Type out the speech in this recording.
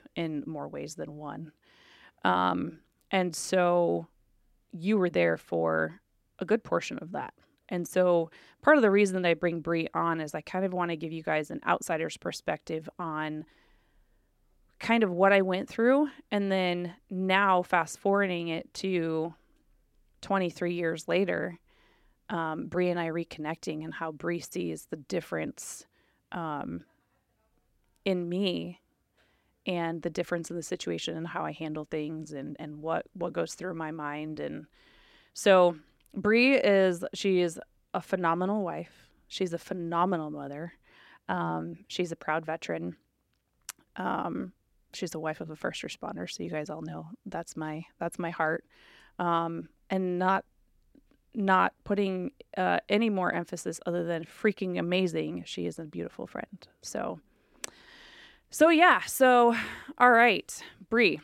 in more ways than one. Um, and so, you were there for a good portion of that. And so, part of the reason that I bring Bree on is I kind of want to give you guys an outsider's perspective on. Kind of what I went through, and then now fast forwarding it to twenty-three years later, um, Bree and I reconnecting, and how Bree sees the difference um, in me, and the difference in the situation, and how I handle things, and and what what goes through my mind, and so Bree is she is a phenomenal wife. She's a phenomenal mother. Um, she's a proud veteran. Um, She's the wife of a first responder, so you guys all know that's my that's my heart, um, and not not putting uh, any more emphasis other than freaking amazing. She is a beautiful friend, so so yeah. So all right, Brie.